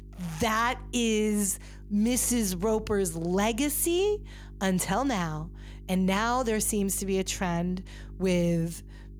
That is. Mrs. Roper's legacy until now. And now there seems to be a trend with